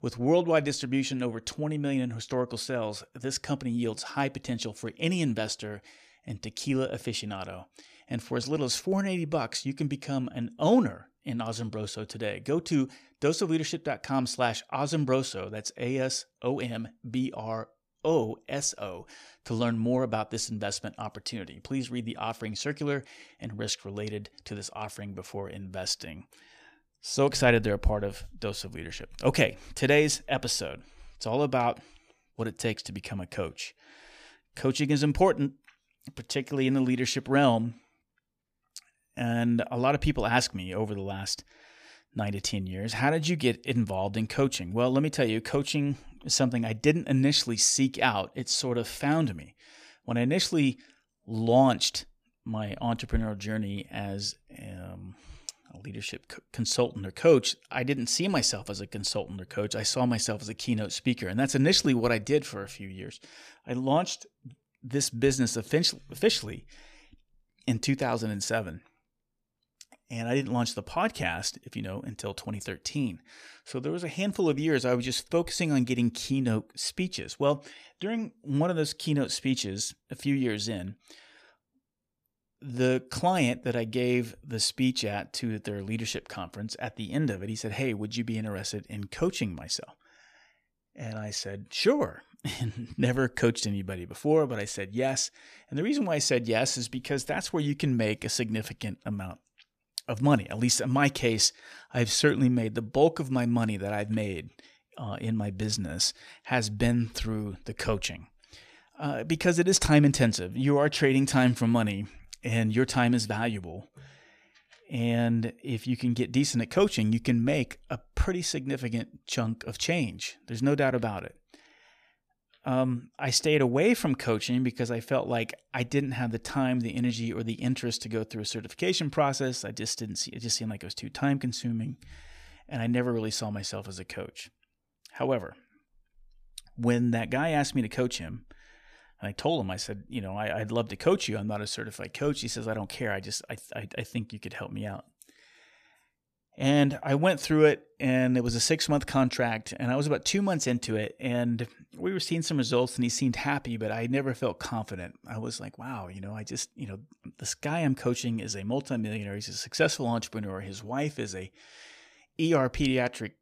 With worldwide distribution over 20 million in historical sales, this company yields high potential for any investor. And tequila aficionado, and for as little as four hundred eighty bucks, you can become an owner in Osambroso today. Go to slash Osambroso, That's A S O M B R O S O to learn more about this investment opportunity. Please read the offering circular and risk related to this offering before investing. So excited they're a part of Dose of Leadership. Okay, today's episode. It's all about what it takes to become a coach. Coaching is important. Particularly in the leadership realm. And a lot of people ask me over the last nine to 10 years, how did you get involved in coaching? Well, let me tell you, coaching is something I didn't initially seek out. It sort of found me. When I initially launched my entrepreneurial journey as um, a leadership co- consultant or coach, I didn't see myself as a consultant or coach. I saw myself as a keynote speaker. And that's initially what I did for a few years. I launched this business officially, officially in 2007 and i didn't launch the podcast if you know until 2013 so there was a handful of years i was just focusing on getting keynote speeches well during one of those keynote speeches a few years in the client that i gave the speech at to their leadership conference at the end of it he said hey would you be interested in coaching myself and I said, sure. And never coached anybody before, but I said, yes. And the reason why I said yes is because that's where you can make a significant amount of money. At least in my case, I've certainly made the bulk of my money that I've made uh, in my business has been through the coaching uh, because it is time intensive. You are trading time for money, and your time is valuable. And if you can get decent at coaching, you can make a pretty significant chunk of change. There's no doubt about it. Um, I stayed away from coaching because I felt like I didn't have the time, the energy, or the interest to go through a certification process. I just didn't see it, just seemed like it was too time consuming. And I never really saw myself as a coach. However, when that guy asked me to coach him, and i told him i said you know I, i'd love to coach you i'm not a certified coach he says i don't care i just i I, I think you could help me out and i went through it and it was a six month contract and i was about two months into it and we were seeing some results and he seemed happy but i never felt confident i was like wow you know i just you know this guy i'm coaching is a multimillionaire he's a successful entrepreneur his wife is a er pediatric